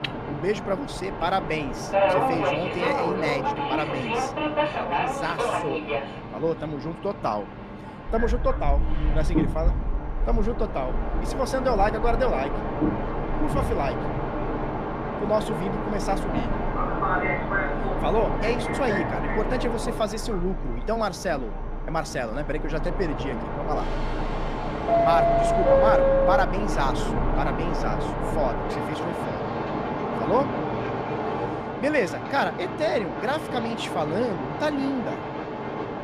Um beijo para você, parabéns. O que você fez ontem é inédito, parabéns. Parabéns, aço. Falou, tamo junto total. Tamo junto total. Não é assim que ele fala? Tamo junto total. E se você não deu like, agora deu like. Pro fof like. Pro nosso vídeo começar a subir. Falou? É isso aí, cara. O importante é você fazer seu lucro. Então, Marcelo. É Marcelo, né? aí que eu já até perdi aqui. Calma lá. Marco, desculpa, Marco. Parabéns, aço. Parabéns, aço. Foda, o que você fez foi foda. Falou? Beleza. Cara, Ethereum, graficamente falando, tá linda.